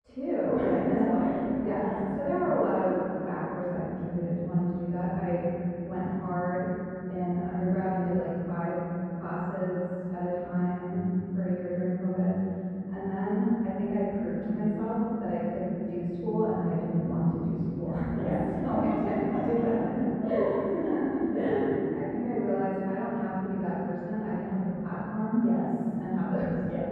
too. Yeah, inspired. and I, yeah. yeah. So there were a lot of factors that contributed to wanting to do that. I went hard in undergrad and did like five classes at a time for a year during COVID. And then I think I proved to myself that I could. Do school and that I didn't want to do school. Yeah. Yeah. So I didn't do it. Yeah. I think I realized I don't have to be that person. I can have the platform. Yes. And have